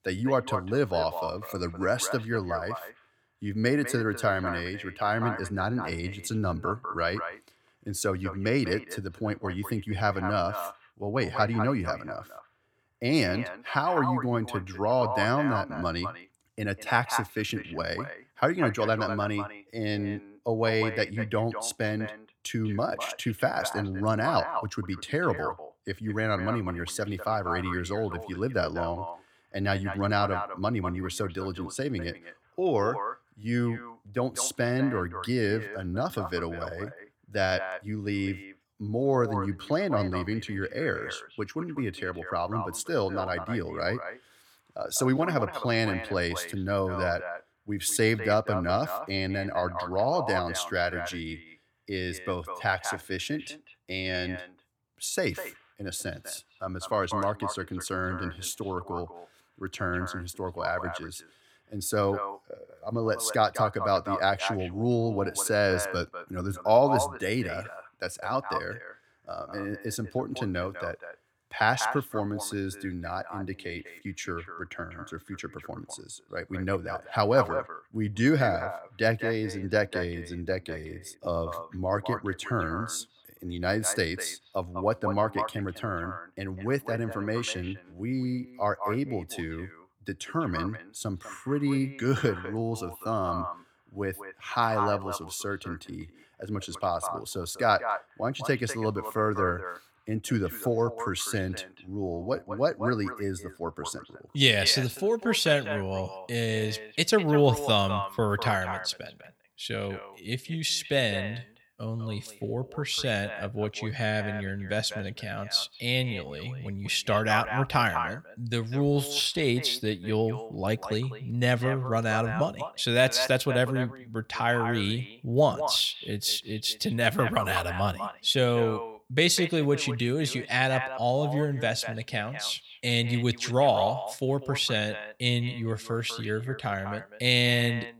that you are to live off of for the rest of your life. You've made it to the retirement age. Retirement is not an age, it's a number, right? and so you've made it to the point where you think you have enough. Well, wait, how do you know you have enough? And how are you going to draw down that money in a tax-efficient way? How are you going to draw down that money in a way that you don't spend too much, too fast and run out, which would be terrible if you ran out of money when you're 75 or 80 years old if you live that long and now you've run out of money when you were so diligent saving it or you don't spend or give enough of it away. That you leave more than you planned on leaving to your heirs, which wouldn't be a terrible problem, but still not ideal, right? Uh, so, we want to have a plan in place to know that we've saved up enough, and then our drawdown strategy is both tax efficient and safe in a sense, um, as far as markets are concerned and historical returns and historical averages. And so, i'm going to let scott talk about the actual rule what it says but you know there's all this data that's out there um, and it's important to note that past performances do not indicate future returns or future performances right we know that however we do have decades and decades and decades of market returns in the united states of what the market can return and with that information we are able to determine some pretty good rules of thumb with high levels of certainty as much as possible. So Scott, why don't you take us a little bit further into the 4% rule? What what really is the 4% rule? Yeah, so the 4% rule is it's a rule of thumb for retirement spending. So if you spend only 4% of what you have in your investment accounts annually when you start out in retirement the rule states that you'll likely never run out of money so that's that's what every retiree wants it's it's to never run out of money so basically what you do is you add up all of your investment accounts and you withdraw 4% in your first year of retirement and